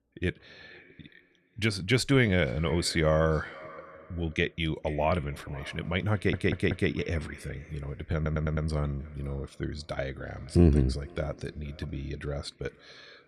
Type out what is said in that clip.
it just just doing a, an OCR will get you a lot of information. It might not get you everything, you know, it depends on, you know, if there's diagrams mm-hmm. and things like that that need to be addressed, but